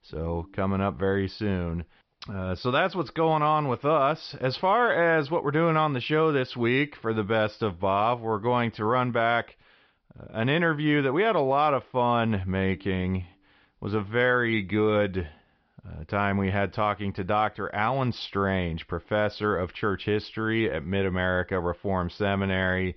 so coming up very soon uh, so that's what's going on with us as far as what we're doing on the show this week for the best of Bob we're going to run back an interview that we had a lot of fun making it was a very good. Uh, time we had talking to Dr. Alan Strange, professor of church history at Mid America Reform Seminary.